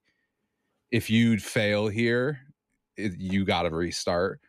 if you'd fail here, it, you got to restart.